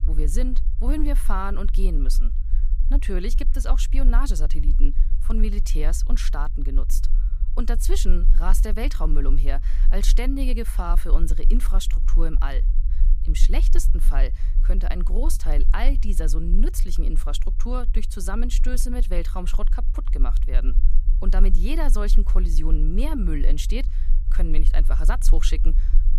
wo wir sind, wohin wir fahren und gehen müssen. Natürlich gibt es auch Spionagesatelliten, von Militärs und Staaten genutzt. Und dazwischen rast der Weltraummüll umher, als ständige Gefahr für unsere Infrastruktur im All. Im schlechtesten Fall könnte ein Großteil all dieser so nützlichen Infrastruktur durch Zusammenstöße mit Weltraumschrott kaputt gemacht werden. Und damit jeder solchen Kollision mehr Müll entsteht, können wir nicht einfach Ersatz hochschicken,